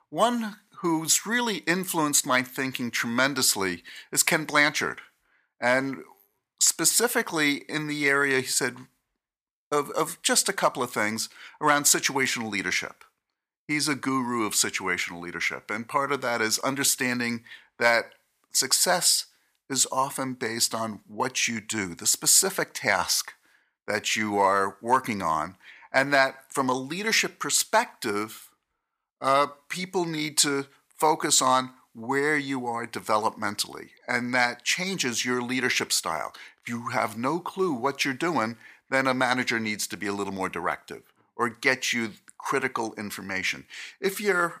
One who's really influenced my thinking tremendously is Ken Blanchard. And specifically in the area, he said, of, of just a couple of things around situational leadership. He's a guru of situational leadership. And part of that is understanding that success. Is often based on what you do, the specific task that you are working on. And that, from a leadership perspective, uh, people need to focus on where you are developmentally. And that changes your leadership style. If you have no clue what you're doing, then a manager needs to be a little more directive or get you critical information. If you're